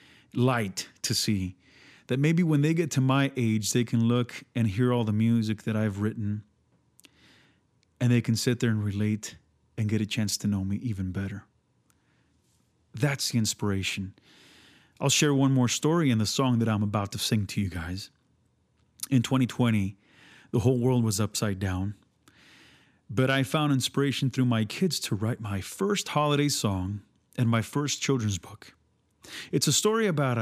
light to see, that maybe when they get to my age, they can look and hear all the music that I've written and they can sit there and relate. And get a chance to know me even better. That's the inspiration. I'll share one more story in the song that I'm about to sing to you guys. In 2020, the whole world was upside down, but I found inspiration through my kids to write my first holiday song and my first children's book. It's a story about